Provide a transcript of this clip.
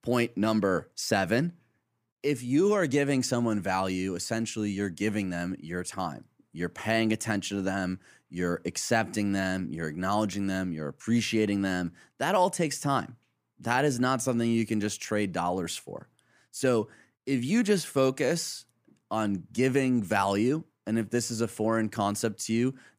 point number seven. If you are giving someone value, essentially, you're giving them your time. You're paying attention to them, you're accepting them, you're acknowledging them, you're appreciating them. That all takes time. That is not something you can just trade dollars for. So, if you just focus on giving value, and if this is a foreign concept to you,